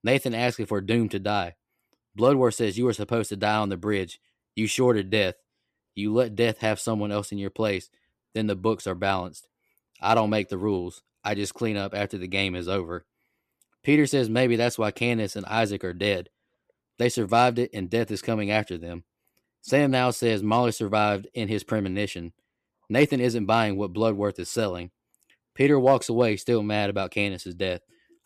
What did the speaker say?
Nathan asks if we're doomed to die. Bloodworth says, You were supposed to die on the bridge. You shorted death. You let death have someone else in your place, then the books are balanced. I don't make the rules. I just clean up after the game is over. Peter says maybe that's why Candace and Isaac are dead. They survived it, and death is coming after them. Sam now says Molly survived in his premonition. Nathan isn't buying what Bloodworth is selling. Peter walks away, still mad about Candace's death.